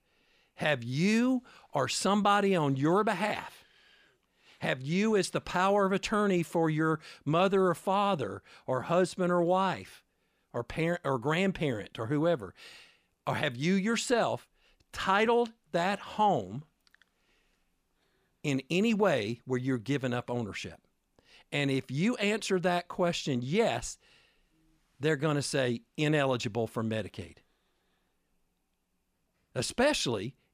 Have you or somebody on your behalf, have you as the power of attorney for your mother or father or husband or wife or parent or grandparent or whoever, or have you yourself titled that home in any way where you're giving up ownership? And if you answer that question, yes. They're going to say ineligible for Medicaid, especially